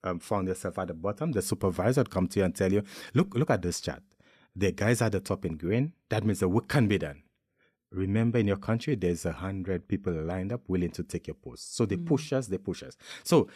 um, found yourself at the bottom, the supervisor'd come to you and tell you, "Look, look at this chart. The guys at the top in green. That means the work can be done." Remember in your country there's a hundred people lined up willing to take your post. So they mm. push us, they push us. So